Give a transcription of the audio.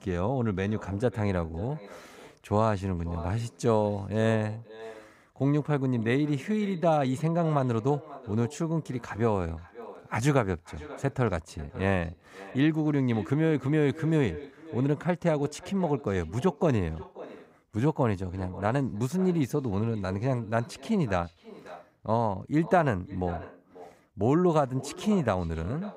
오늘 메뉴 감자탕이라고. 좋아하시는군요. 맛있죠? 예. 공육팔군님 내일이 휴일이다 이 생각만으로도 오늘 출근길이 가벼워요. 아주 가볍죠. 새털 같이. 예. 일구구6님 뭐 금요일 금요일 금요일 오늘은 칼퇴하고 치킨 먹을 거예요. 무조건이에요. 무조건이죠. 그냥 나는 무슨 일이 있어도 오늘은 나는 그냥 난 치킨이다. 어 일단은 뭐 뭘로 가든 치킨이다 오늘은